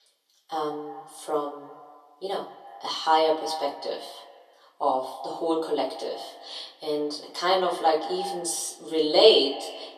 um, from, you know, a higher perspective of the whole collective. and kind of like even relate